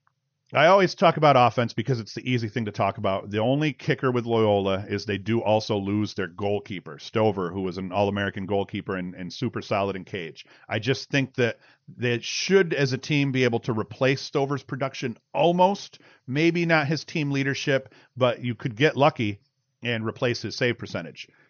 I always talk about offense because it's the easy thing to talk about. The only kicker with Loyola is they do also lose their goalkeeper, Stover, who was an All American goalkeeper and, and super solid in Cage. I just think that they should, as a team, be able to replace Stover's production almost. Maybe not his team leadership, but you could get lucky and replace his save percentage